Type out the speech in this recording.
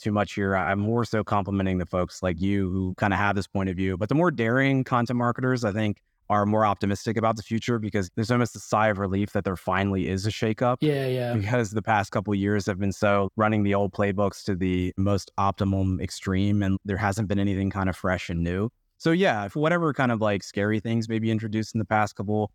too much here. I'm more so complimenting the folks like you who kind of have this point of view. But the more daring content marketers, I think. Are more optimistic about the future because there's almost a sigh of relief that there finally is a shakeup. Yeah, yeah. Because the past couple of years have been so running the old playbooks to the most optimum extreme and there hasn't been anything kind of fresh and new. So yeah, if whatever kind of like scary things may be introduced in the past couple